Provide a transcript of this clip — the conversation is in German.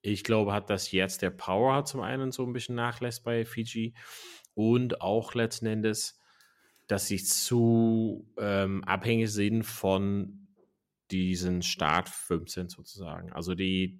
ich glaube, hat das jetzt der Power zum einen so ein bisschen nachlässt bei Fiji und auch letzten Endes, dass sie zu ähm, abhängig sind von diesen Start 15 sozusagen. Also die